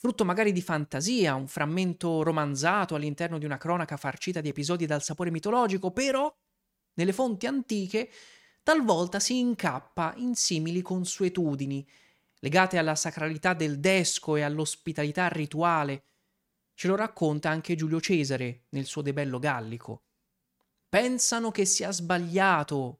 frutto magari di fantasia, un frammento romanzato all'interno di una cronaca farcita di episodi dal sapore mitologico, però, nelle fonti antiche, talvolta si incappa in simili consuetudini legate alla sacralità del desco e all'ospitalità rituale ce lo racconta anche Giulio Cesare nel suo de bello gallico. Pensano che sia sbagliato